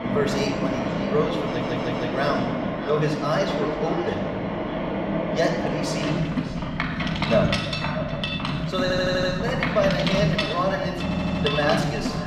in verse 8, when he rose from the ground, though his eyes were open, yet could he see? No. So they led him by the hand and brought him into Damascus.